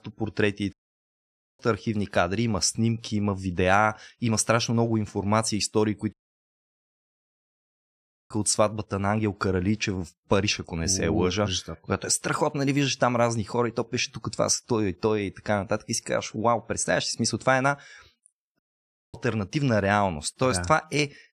и така доста архивни кадри, има снимки, има видеа, има страшно много информация, истории, които снимка от сватбата на Ангел Каралича в Париж, ако не се Уу, е лъжа. Възможно. Когато е страхотно, нали, виждаш там разни хора и то пише тук, това са той и той и така нататък. И си казваш, вау, представяш си смисъл, това е една альтернативна реалност. Тоест, да. това е